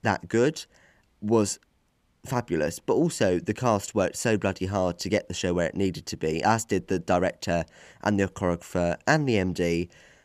that good was fabulous but also the cast worked so bloody hard to get the show where it needed to be as did the director and the choreographer and the md